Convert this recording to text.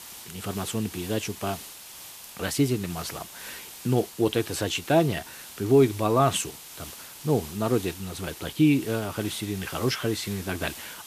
информационную передачу по растительным маслам. Но вот это сочетание приводит к балансу. Там, ну, в народе это называют плохие холестерины, хорошие холестерины и так далее.